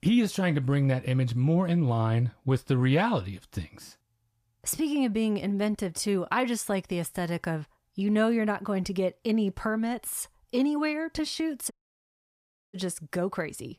He is trying to bring that image more in line with the reality of things. Speaking of being inventive, too, I just like the aesthetic of you know, you're not going to get any permits anywhere to shoot, so just go crazy.